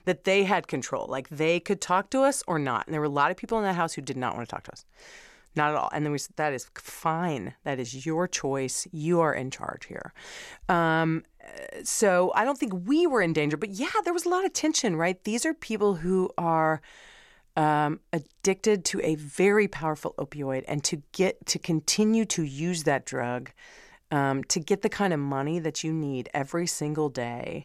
that they had control. Like they could talk to us or not. And there were a lot of people in that house who did not want to talk to us not at all. and then we said, that is fine. that is your choice. you are in charge here. Um, so i don't think we were in danger, but yeah, there was a lot of tension, right? these are people who are um, addicted to a very powerful opioid and to get to continue to use that drug, um, to get the kind of money that you need every single day,